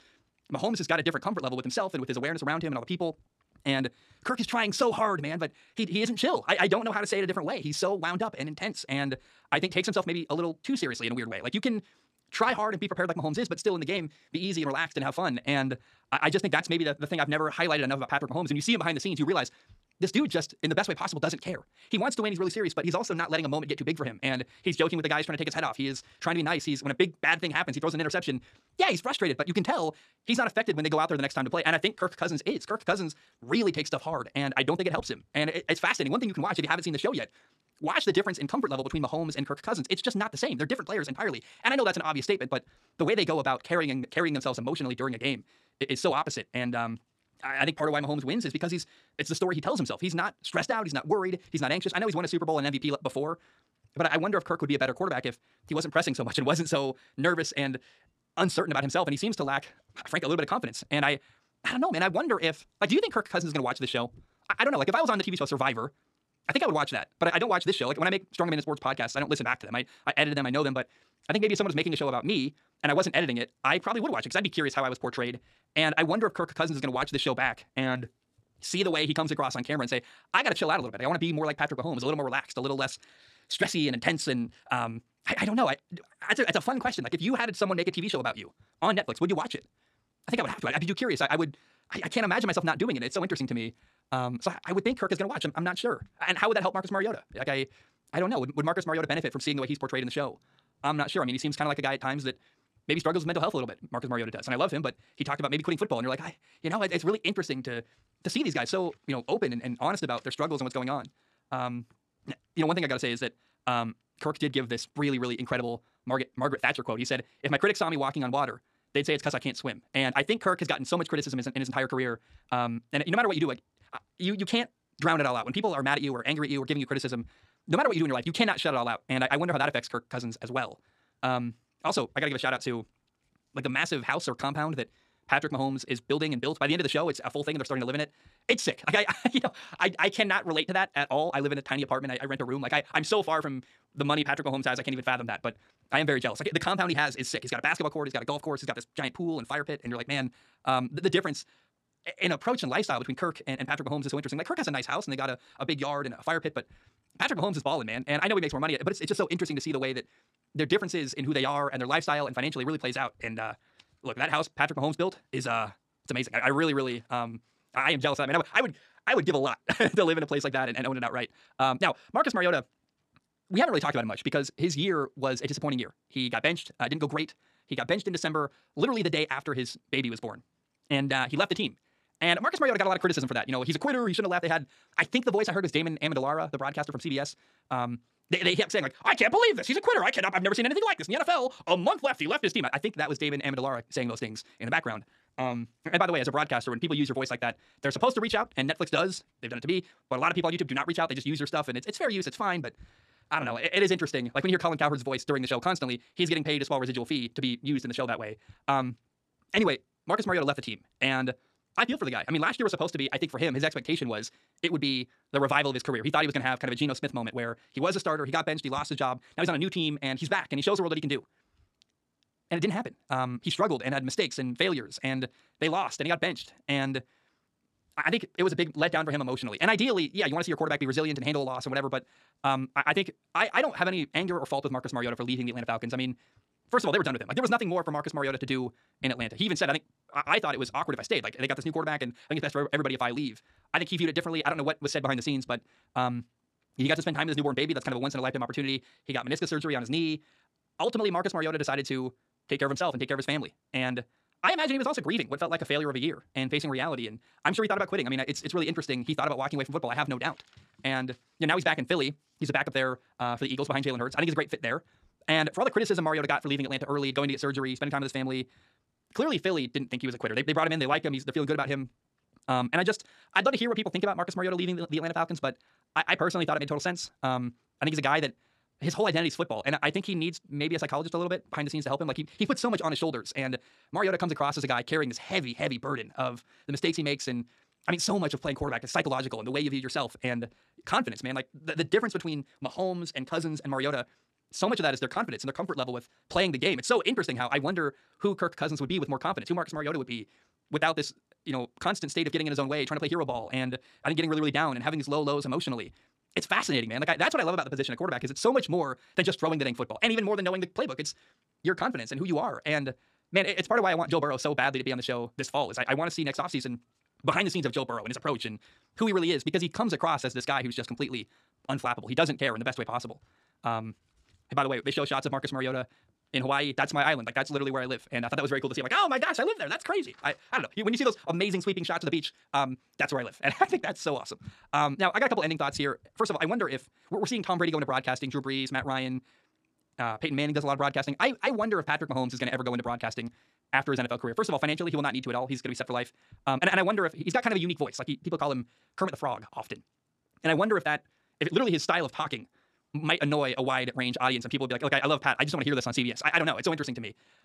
Mahomes has got a different comfort level with himself and with his awareness around him and all the people. And Kirk is trying so hard, man, but he he isn't chill. I, I don't know how to say it a different way. He's so wound up and intense, and I think takes himself maybe a little too seriously in a weird way. Like you can try hard and be prepared like Mahomes is, but still in the game, be easy and relaxed and have fun. And I, I just think that's maybe the the thing I've never highlighted enough about Patrick Mahomes. when you see him behind the scenes, you realize, this dude just, in the best way possible, doesn't care. He wants to win. He's really serious, but he's also not letting a moment get too big for him. And he's joking with the guys trying to take his head off. He is trying to be nice. He's, when a big bad thing happens, he throws an interception. Yeah, he's frustrated, but you can tell he's not affected when they go out there the next time to play. And I think Kirk Cousins is. Kirk Cousins really takes stuff hard, and I don't think it helps him. And it, it's fascinating. One thing you can watch if you haven't seen this show yet. Watch the difference in comfort level between Mahomes and Kirk Cousins. It's just not the same. They're different players entirely. And I know that's an obvious statement, but the way they go about carrying carrying themselves emotionally during a game is so opposite. And um, I, I think part of why Mahomes wins is because he's it's the story he tells himself. He's not stressed out. He's not worried. He's not anxious. I know he's won a Super Bowl and an MVP le- before, but I, I wonder if Kirk would be a better quarterback if he wasn't pressing so much, and wasn't so nervous and uncertain about himself. And he seems to lack, frank, a little bit of confidence. And I, I don't know, man. I wonder if, like, do you think Kirk Cousins is going to watch this show? I, I don't know. Like, if I was on the TV show Survivor, I think I would watch that. But I, I don't watch this show. Like, when I make Strongman in Sports podcasts, I don't listen back to them. I, I edited them. I know them. But I think maybe if someone was making a show about me, and I wasn't editing it. I probably would watch it because I'd be curious how I was portrayed. And I wonder if Kirk Cousins is going to watch this show back and see the way he comes across on camera and say, I got to chill out a little bit. I want to be more like Patrick Mahomes, a little more relaxed, a little less stressy and intense. And um, I, I don't know. I, it's, a, it's a fun question. Like, if you had someone make a TV show about you on Netflix, would you watch it? I think I would have to. I'd be too curious. I, I would. I, I can't imagine myself not doing it. It's so interesting to me. Um, so I, I would think Kirk is going to watch. I'm, I'm not sure. And how would that help Marcus Mariota? Like I, I don't know. Would Would Marcus Mariota benefit from seeing the way he's portrayed in the show? I'm not sure. I mean, he seems kind of like a guy at times that maybe struggles with mental health a little bit. Marcus Mariota does, and I love him, but he talked about maybe quitting football, and you're like, I, you know, it, it's really interesting to. To see these guys so you know open and, and honest about their struggles and what's going on, um, you know one thing I got to say is that um, Kirk did give this really really incredible Margaret, Margaret Thatcher quote. He said, "If my critics saw me walking on water, they'd say it's cause I can't swim." And I think Kirk has gotten so much criticism in his entire career, um, and it, no matter what you do, like you you can't drown it all out when people are mad at you or angry at you or giving you criticism no matter what you do in your life you cannot shut it all out and i, I wonder how that affects kirk cousins as well um, also i gotta give a shout out to like the massive house or compound that patrick mahomes is building and built by the end of the show it's a full thing and they're starting to live in it it's sick. Like I, I, you know, I I cannot relate to that at all. I live in a tiny apartment. I, I rent a room. Like I, I'm so far from the money Patrick Mahomes has. I can't even fathom that. But I am very jealous. Like the compound he has is sick. He's got a basketball court. He's got a golf course. He's got this giant pool and fire pit. And you're like, man, um the, the difference. An approach and lifestyle between Kirk and, and Patrick Mahomes is so interesting. Like Kirk has a nice house and they got a, a big yard and a fire pit, but Patrick Mahomes is balling, man. And I know he makes more money, but it's it's just so interesting to see the way that their differences in who they are and their lifestyle and financially really plays out. And uh, look, that house Patrick Mahomes built is uh, it's amazing. I, I really, really, um, I, I am jealous of that man. I would, I would. I would give a lot to live in a place like that and, and own it outright. Um, now, Marcus Mariota, we haven't really talked about him much because his year was a disappointing year. He got benched. It uh, didn't go great. He got benched in December, literally the day after his baby was born, and uh, he left the team. And Marcus Mariota got a lot of criticism for that. You know, he's a quitter. He shouldn't have left. They had. I think the voice I heard was Damon Amendola,ra the broadcaster from CBS. Um, they they kept saying like, "I can't believe this. He's a quitter. I cannot. I've never seen anything like this in the NFL. A month left. He left his team." I, I think that was Damon Amendola,ra saying those things in the background. Um, and by the way, as a broadcaster, when people use your voice like that, they're supposed to reach out, and Netflix does. They've done it to me. But a lot of people on YouTube do not reach out; they just use your stuff, and it's it's fair use; it's fine. But I don't know. It, it is interesting. Like when you hear Colin Cowherd's voice during the show constantly, he's getting paid a small residual fee to be used in the show that way. Um, anyway, Marcus Mariota left the team, and I feel for the guy. I mean, last year was supposed to be. I think for him, his expectation was it would be. The revival of his career. He thought he was going to have kind of a Geno Smith moment, where he was a starter, he got benched, he lost his job. Now he's on a new team, and he's back, and he shows the world that he can do. And it didn't happen. Um, he struggled and had mistakes and failures, and they lost, and he got benched, and I think it was a big letdown for him emotionally. And ideally, yeah, you want to see your quarterback be resilient and handle a loss and whatever, but. Um, I, I think I I don't have any anger or fault with Marcus Mariota for leaving the Atlanta Falcons. I mean, first of all, they were done with him. Like there was nothing more for Marcus Mariota to do in Atlanta. He even said, I think I, I thought it was awkward if I stayed. Like they got this new quarterback, and I think it's best for everybody if I leave. I think he viewed it differently. I don't know what was said behind the scenes, but um, he got to spend time with his newborn baby. That's kind of a once in a lifetime opportunity. He got meniscus surgery on his knee. Ultimately, Marcus Mariota decided to take care of himself and take care of his family, and I imagine he was also grieving what felt like a failure of a year and facing reality. And I'm sure he thought about quitting. I mean, it's it's really interesting. He thought about walking away from football. I have no doubt. And you know, now he's back in Philly. He's a the backup there uh, for the Eagles behind Jalen Hurts. I think he's a great fit there. And for all the criticism Mariota got for leaving Atlanta early, going to get surgery, spending time with his family. Clearly, Philly didn't think he was a quitter. They, they brought him in. They like him. He's they're feeling good about him. Um, and I just I'd love to hear what people think about Marcus Mariota leaving the, the Atlanta Falcons. But I, I personally thought it made total sense. Um, I think he's a guy that his whole identity is football, and I think he needs maybe a psychologist a little bit behind the scenes to help him. Like he he puts so much on his shoulders, and Mariota comes across as a guy carrying this heavy, heavy burden of the mistakes he makes and i mean so much of playing quarterback is psychological and the way you view yourself and confidence man like the the difference between Mahomes and Cousins and Mariota so much of that is their confidence and their comfort level with playing the game it's so interesting how i wonder who Kirk Cousins would be with more confidence who Marcus Mariota would be without this you know constant state of getting in his own way trying to play hero ball and i think getting really really down and having these low lows emotionally it's fascinating man like I, that's what i love about the position of quarterback is it's so much more than just throwing the dang football and even more than knowing the playbook it's your confidence and who you are and man it, it's part of why i want joe burrow so badly to be on the show this fall is i, I want to see next offseason behind the scenes of joe burrow and his approach and who he really is because he comes across as this guy who's just completely Unflappable. He doesn't care in the best way possible. Um, by the way, they show shots of Marcus Mariota in Hawaii. That's my island. Like that's literally where I live. And I thought that was very cool to see. I'm like, oh my gosh, I live there. That's crazy. I I don't know. You, when you see those amazing sweeping shots of the beach, um, that's where I live. And I think that's so awesome. Um, now I got a couple ending thoughts here. First of all, I wonder if we're, we're seeing Tom Brady go into broadcasting, Drew Brees, Matt Ryan. Uh, peyton manning does a lot of broadcasting i I wonder if patrick mahomes is going to ever go into broadcasting after his nfl career first of all financially he will not need to at all he's going to be set for life um, and, and i wonder if he's got kind of a unique voice like he, people call him kermit the frog often and i wonder if that if it literally his style of talking might annoy a wide range audience and people would be like look i, I love pat i just don't want to hear this on cbs I, I don't know it's so interesting to me